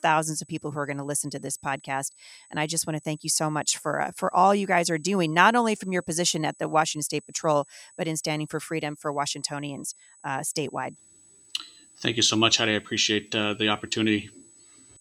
thousands of people who are going to listen to this podcast. And I just want to thank you so much for, uh, for all you guys are doing, not only from your position at the Washington State Patrol, but in standing for freedom for Washingtonians uh, statewide. Thank you so much, Heidi. I appreciate uh, the opportunity.